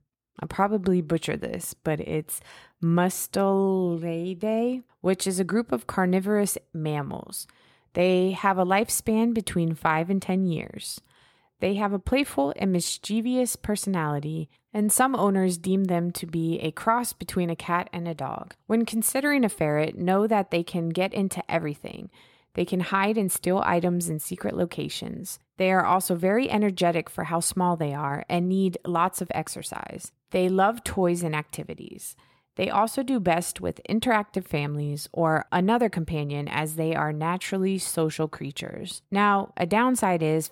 I probably butcher this, but it's Mustelidae, which is a group of carnivorous mammals. They have a lifespan between 5 and 10 years. They have a playful and mischievous personality, and some owners deem them to be a cross between a cat and a dog. When considering a ferret, know that they can get into everything. They can hide and steal items in secret locations. They are also very energetic for how small they are and need lots of exercise. They love toys and activities. They also do best with interactive families or another companion as they are naturally social creatures. Now, a downside is